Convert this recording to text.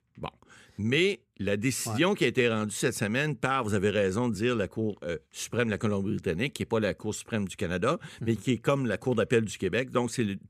Bon. Mais la décision ouais. qui a été rendue cette semaine par, vous avez raison de dire, la Cour euh, suprême de la Colombie-Britannique, qui n'est pas la Cour suprême du Canada, mmh. mais qui est comme la Cour d'appel du Québec. Donc, c'est le